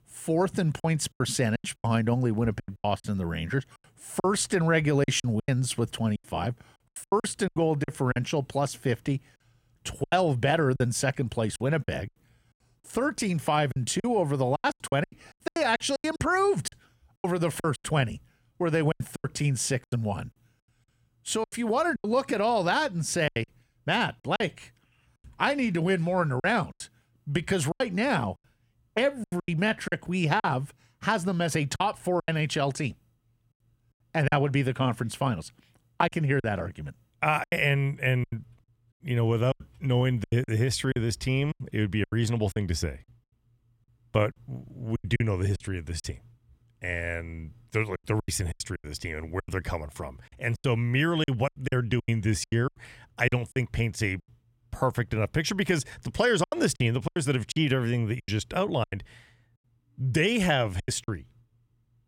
Fourth in points percentage behind only Winnipeg, Boston, and the Rangers. First in regulation wins with 25. First in goal differential plus 50. 12 better than second place Winnipeg. 13 5 and 2 over the last 20. They actually improved over the first 20, where they went 13, 6, and 1. So if you wanted to look at all that and say, Matt, Blake, I need to win more in a round, because right now, every metric we have has them as a top four NHL team. And that would be the conference finals. I can hear that argument. Uh, and, and, you know, without knowing the, the history of this team, it would be a reasonable thing to say. But we do know the history of this team. And the, like the recent history of this team and where they're coming from, and so merely what they're doing this year, I don't think paints a perfect enough picture because the players on this team, the players that have achieved everything that you just outlined, they have history